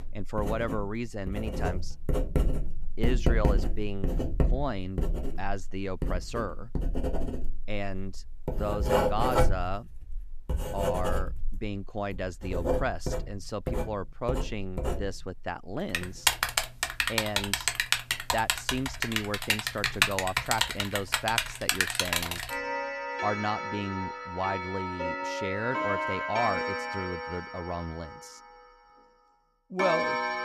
and for whatever reason many times israel is being coined as the oppressor and those in gaza are being coined as the oppressed and so people are approaching this with that lens and that seems to me where things start to go off track and those facts that you're saying are not being widely shared or if they are it's through the, the wrong lens well